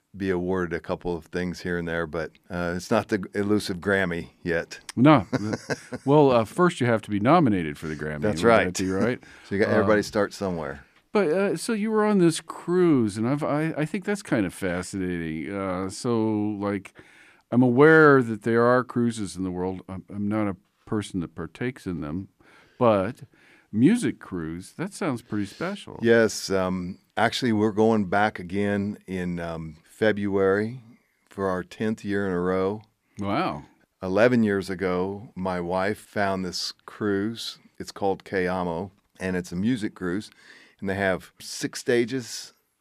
be awarded a couple of things here and there but uh, it's not the elusive Grammy yet no well uh, first you have to be nominated for the Grammy that's you right have to be, right so you got everybody uh, start somewhere but uh, so you were on this cruise and I've I, I think that's kind of fascinating uh, so like I'm aware that there are cruises in the world I'm, I'm not a person that partakes in them but music cruise that sounds pretty special yes um, actually we're going back again in um, february for our 10th year in a row wow 11 years ago my wife found this cruise it's called kayamo and it's a music cruise and they have six stages